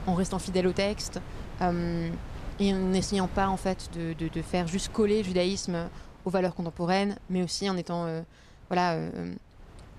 restant fidèle au texte euh, et en n'essayant pas, en fait, de, de, de faire juste coller le judaïsme aux valeurs contemporaines, mais aussi en étant, euh, voilà, euh,